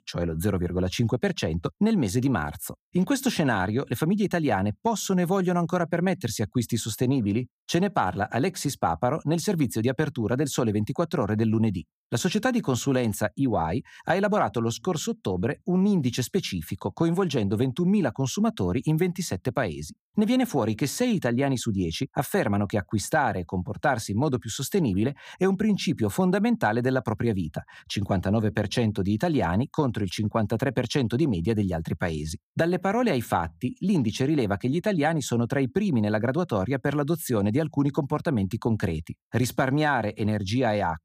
cioè lo 0,5%, nel mese di marzo. In questo scenario, le famiglie italiane possono e vogliono ancora permettersi acquisti sostenibili? Ce ne parla Alexis Paparo nel servizio di apertura del Sole 24 ore del lunedì. La società di consulenza EY ha elaborato lo scorso ottobre un indice specifico coinvolgendo 21.000 consumatori in 27 paesi. Ne viene fuori che 6 italiani su 10 affermano che acquistare e comportarsi in modo più sostenibile è un principio fondamentale della propria vita, 59% di italiani contro il 53% di media degli altri paesi. Dalle parole ai fatti, l'indice rileva che gli italiani sono tra i primi nella graduatoria per l'adozione di alcuni comportamenti concreti: risparmiare energia e